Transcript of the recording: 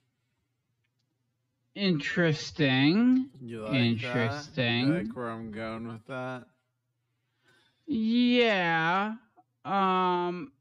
Interesting. You like Interesting. That? You like where I'm going with that? Yeah. Um,